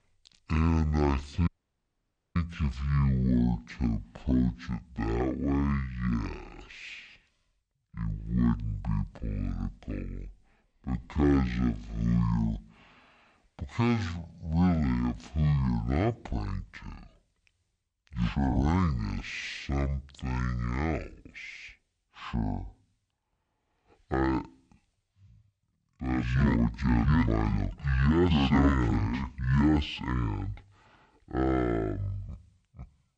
And I think if you were to approach it that way, yes, it wouldn't be political because of who you're, because really of who you're not praying to. You're sure. praying to something else. Sure. I. Yes, and yes, um, and,